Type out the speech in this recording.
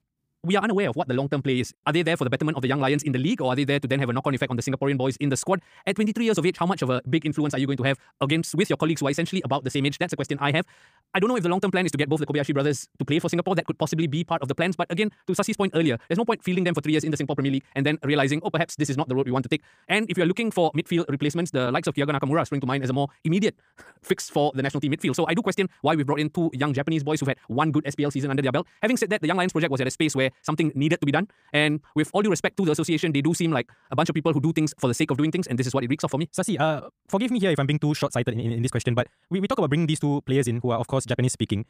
we are unaware of what the long-term play is are they there for the betterment of the young lions in the league or are they there to then have a knock-on effect on the singaporean boys in the squad at 23 years of age, how much of a big influence are you going to have against with your colleagues who are essentially about the same age? That's a question I have. I don't know if the long-term plan is to get both the Kobayashi brothers to play for Singapore. That could possibly be part of the plans. But again, to Sasi's point earlier, there's no point fielding them for three years in the Singapore Premier League and then realizing, oh, perhaps this is not the road we want to take and if you're looking for midfield replacements the likes of kiaga nakamura spring to mind as a more immediate fix for the national team midfield so i do question why we've brought in two young japanese boys who've had one good spl season under their belt having said that the young lions project was at a space where something needed to be done and with all due respect to the association they do seem like a bunch of people who do things for the sake of doing things, and this is what it reeks of for me. Sassy, uh, forgive me here if I'm being too short sighted in, in, in this question, but we, we talk about bringing these two players in who are, of course, Japanese speaking.